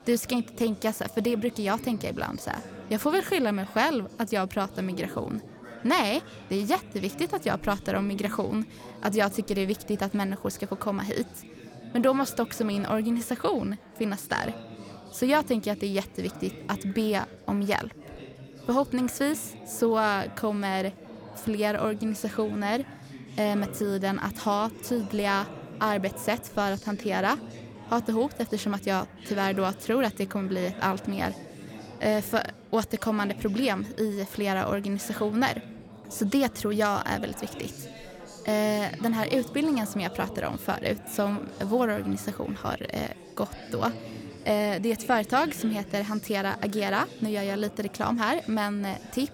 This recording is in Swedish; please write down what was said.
Du ska inte tänka så här, för det brukar jag tänka ibland, så här. jag får väl skylla mig själv att jag pratar migration. Nej, det är jätteviktigt att jag pratar om migration, att jag tycker det är viktigt att människor ska få komma hit. Men då måste också min organisation finnas där. Så jag tänker att det är jätteviktigt att be om hjälp. Förhoppningsvis så kommer fler organisationer med tiden att ha tydliga arbetssätt för att hantera hat och hot eftersom att jag tyvärr då tror att det kommer bli ett allt mer återkommande problem i flera organisationer. Så det tror jag är väldigt viktigt. Den här utbildningen som jag pratade om förut, som vår organisation har gått då, det är ett företag som heter Hantera Agera. Nu gör jag lite reklam här, men